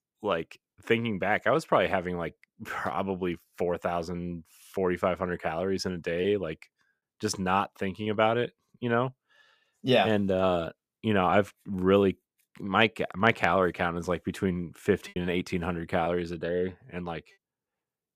like thinking back i was probably having like probably 4000 4500 calories in a day like just not thinking about it you know yeah and uh you know i've really my my calorie count is like between 15 and 1800 calories a day and like